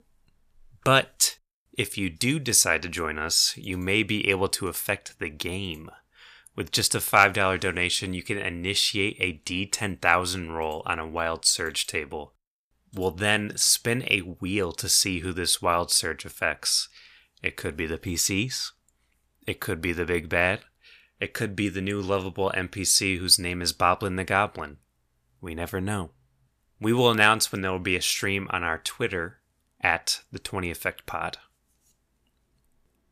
But if you do decide to join us, you may be able to affect the game. With just a $5 donation, you can initiate a D10,000 roll on a wild surge table. We'll then spin a wheel to see who this wild surge affects. It could be the PCs, it could be the big bad it could be the new lovable npc whose name is boblin the goblin we never know we will announce when there will be a stream on our twitter at the twenty effect pod.